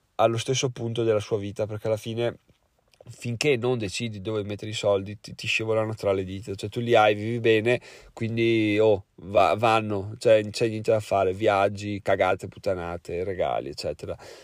allo stesso punto della sua vita perché alla fine Finché non decidi dove mettere i soldi, ti, ti scivolano tra le dita, cioè tu li hai, vivi bene, quindi oh, va, vanno, non cioè, c'è niente da fare, viaggi, cagate, putanate, regali, eccetera.